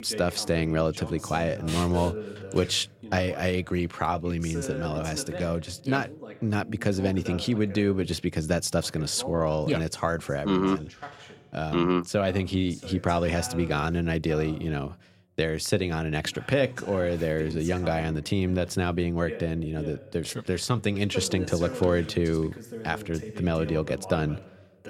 stuff staying relatively quiet and normal, which I, I agree probably means that Mello has to go. Just yeah. not not because of anything he would do, but just because that stuff's going to swirl yeah. and it's hard for everyone. Mm-hmm. Um, mm-hmm. So I think he he probably has to be gone, and ideally, you know they're sitting on an extra pick or there's a young guy on the team that's now being worked in you know that there's sure. there's something interesting to look forward to after the mello deal gets done